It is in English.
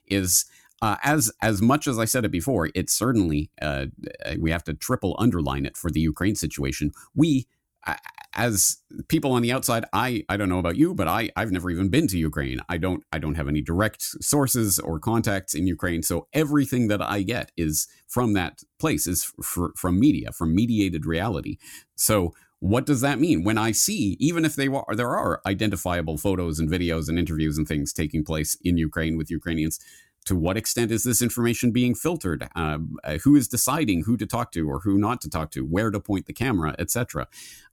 is, uh, as as much as I said it before, it certainly uh, we have to triple underline it for the Ukraine situation. We. I, as people on the outside, I, I don't know about you, but I have never even been to Ukraine. I don't I don't have any direct sources or contacts in Ukraine, so everything that I get is from that place is for, from media, from mediated reality. So what does that mean when I see, even if they were there are identifiable photos and videos and interviews and things taking place in Ukraine with Ukrainians? to what extent is this information being filtered uh, who is deciding who to talk to or who not to talk to where to point the camera etc